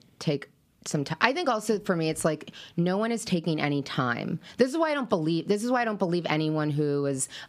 take some t- I think also for me it's like no one is taking any time. This is why I don't believe. This is why I don't believe anyone who is.